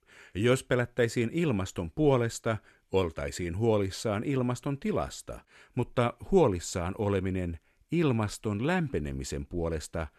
Jos pelättäisiin ilmaston puolesta, oltaisiin huolissaan ilmaston tilasta, mutta huolissaan oleminen ilmaston lämpenemisen puolesta